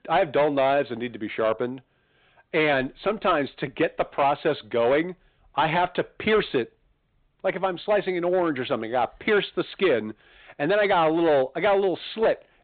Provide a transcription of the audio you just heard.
I have dull knives that need to be sharpened and sometimes to get the process going, I have to pierce it like if i'm slicing an orange or something i got pierce the skin and then i got a little i got a little slit